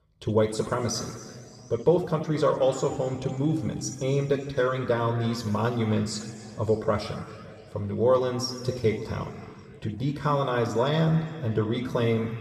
to white supremacy. But both countries are also home to movements aimed at tearing down these monuments of oppression. From New Orleans to Cape Town, to decolonize land and to reclaim